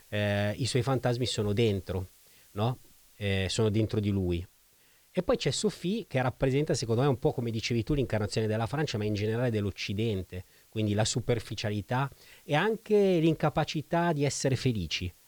eh, i suoi fantasmi sono dentro, no? eh, sono dentro di lui. E poi c'è Sophie che rappresenta, secondo me, un po' come dicevi tu, l'incarnazione della Francia, ma in generale dell'Occidente, quindi la superficialità e anche l'incapacità di essere felici,